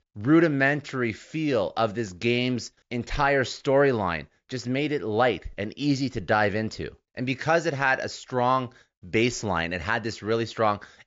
rudimentary feel of this game's entire storyline just made it light and easy to dive into. And because it had a strong baseline, it had this really strong